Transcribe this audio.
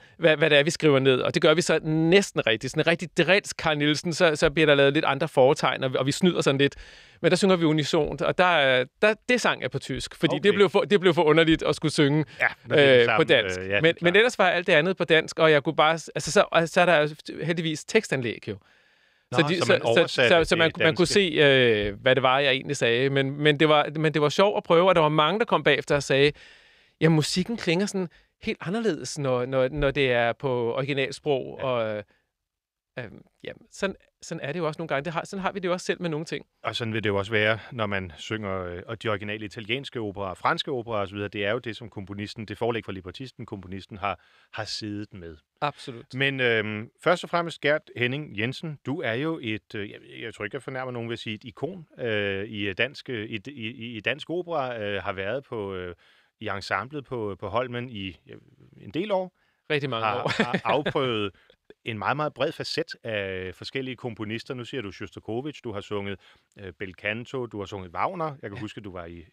hvad, hvad det er, vi skriver ned. Og det gør vi så næsten rigtigt. Sådan en rigtig drælt, Carl så, så bliver der lavet lidt andre foretegn, og vi, og vi snyder sådan lidt. Men der synger vi unisont, og der der Det sang jeg på tysk, fordi okay. det, blev for, det blev for underligt at skulle synge ja, men øh, sammen, på dansk. Øh, ja, men, men ellers var alt det andet på dansk, og jeg kunne bare... Altså, så, og så er der heldigvis tekstanlæg, jo. Så man kunne se, øh, hvad det var, jeg egentlig sagde. Men, men, det var, men det var sjovt at prøve, og der var mange, der kom bagefter og sagde, ja, musikken klinger sådan helt anderledes, når, når, når det er på originalsprog, ja. og øh, øh, så sådan, sådan er det jo også nogle gange. Det har, sådan har vi det jo også selv med nogle ting. Og sådan vil det jo også være, når man synger øh, og de originale italienske operaer, franske operer osv., det er jo det, som komponisten, det forlæg for Libertisten-komponisten, har, har siddet med. Absolut. Men øh, først og fremmest, Gert Henning Jensen, du er jo et, jeg, jeg tror ikke, jeg fornærmer nogen ved sige, et ikon øh, i, dansk, i, i, i dansk opera, øh, har været på øh, i samlet på, på Holmen i ja, en del år. Rigtig mange har, år. har afprøvet en meget, meget bred facet af forskellige komponister. Nu siger du Sjøster du har sunget uh, Bel canto, du har sunget Wagner, jeg kan ja. huske, at du var i,